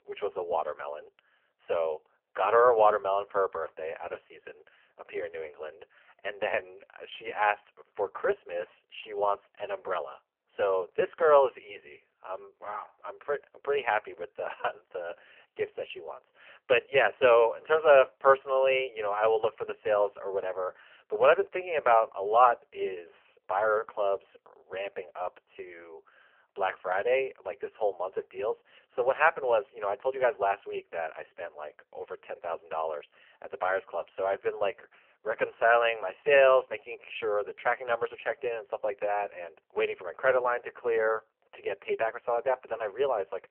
which was a watermelon. So, got her a watermelon for her birthday out of season up here in New England. And then she asked for Christmas, she wants an umbrella. So, this girl is easy. I'm, I'm, pre- I'm pretty happy with the, the gifts that she wants but yeah so in terms of personally you know i will look for the sales or whatever but what i've been thinking about a lot is buyer clubs ramping up to black friday like this whole month of deals so what happened was you know i told you guys last week that i spent like over $10,000 at the buyers club so i've been like reconciling my sales making sure the tracking numbers are checked in and stuff like that and waiting for my credit line to clear to get payback or stuff like that. But then I realized like